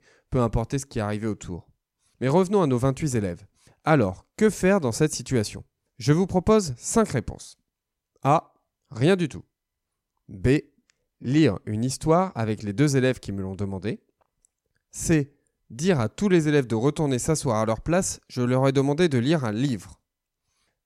peu importait ce qui arrivait autour. Mais revenons à nos 28 élèves. Alors, que faire dans cette situation Je vous propose cinq réponses. A, rien du tout. B, lire une histoire avec les deux élèves qui me l'ont demandé. C, dire à tous les élèves de retourner s'asseoir à leur place, je leur ai demandé de lire un livre.